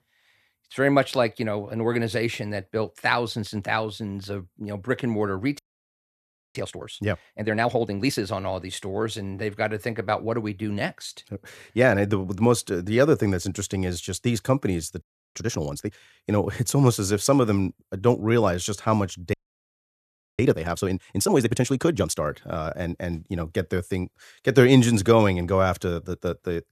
it's very much like you know an organization that built thousands and thousands of you know brick and mortar retail stores yeah and they're now holding leases on all these stores and they've got to think about what do we do next yeah and the, the most uh, the other thing that's interesting is just these companies the traditional ones they you know it's almost as if some of them don't realize just how much data they have so in in some ways they potentially could jumpstart uh, and and you know get their thing get their engines going and go after the the, the